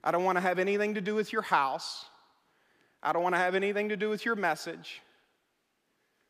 I don't want to have anything to do with your house. I don't want to have anything to do with your message.